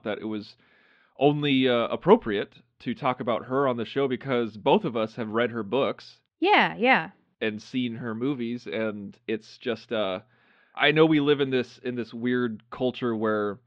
that it was only uh, appropriate to talk about her on the show because both of us have read her books yeah yeah and seen her movies and it's just uh I know we live in this in this weird culture where